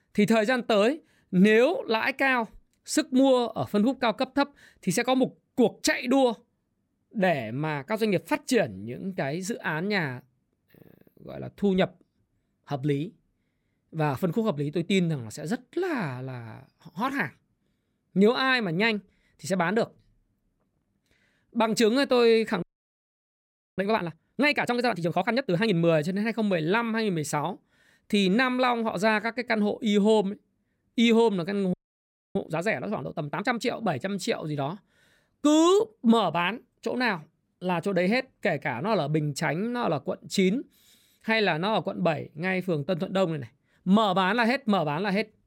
Thì thời gian tới, nếu lãi cao, sức mua ở phân khúc cao cấp thấp thì sẽ có một cuộc chạy đua để mà các doanh nghiệp phát triển những cái dự án nhà gọi là thu nhập hợp lý và phân khúc hợp lý tôi tin rằng nó sẽ rất là là hot hàng nếu ai mà nhanh thì sẽ bán được bằng chứng này tôi khẳng định với các bạn là ngay cả trong cái giai đoạn thị trường khó khăn nhất từ 2010 cho đến 2015 2016 thì Nam Long họ ra các cái căn hộ e home e home là căn hộ giá rẻ nó khoảng độ tầm 800 triệu 700 triệu gì đó cứ mở bán chỗ nào là chỗ đấy hết kể cả nó là Bình Chánh nó là quận 9 hay là nó ở quận 7 ngay phường Tân Thuận Đông này này. Mở bán là hết, mở bán là hết.